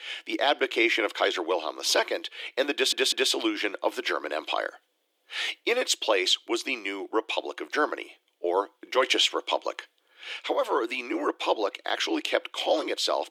the abdication of Kaiser Wilhelm II, and the dissolution of the German Empire. In its place was the new Republic of Germany, or Deutsches Republic. However, the new republic actually kept calling itself